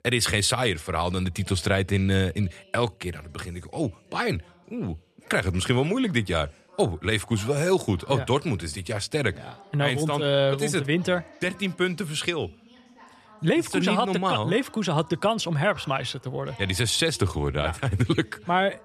er is geen saaier verhaal dan de titelstrijd. in, uh, in Elke keer aan het begin denk ik: oh, Pijn, oeh. Krijg het misschien wel moeilijk dit jaar? Oh, Leverkusen is wel heel goed. Oh, ja. Dortmund is dit jaar sterk. Ja. En nou, dan uh, is rond het de winter 13 punten verschil. Leverkusen had, had de kans om herfstmeister te worden. Ja, die zijn 60 geworden ja. uiteindelijk. Maar